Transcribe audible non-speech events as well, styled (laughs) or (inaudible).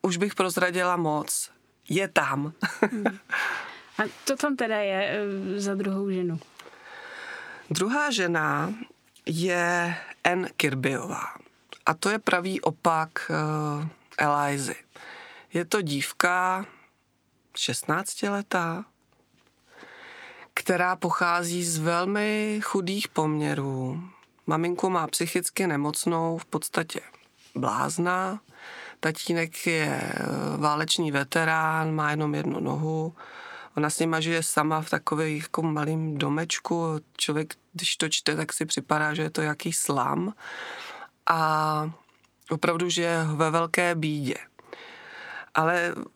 už bych prozradila moc. Je tam. (laughs) A co tam teda je za druhou ženu. Druhá žena je N. Kirbyová. A to je pravý opak Elizy. Je to dívka 16 letá která pochází z velmi chudých poměrů. Maminku má psychicky nemocnou, v podstatě blázná. Tatínek je válečný veterán, má jenom jednu nohu. Ona s nima žije sama v takovém jako malém domečku. Člověk, když to čte, tak si připadá, že je to jaký slam. A opravdu, že je ve velké bídě. Ale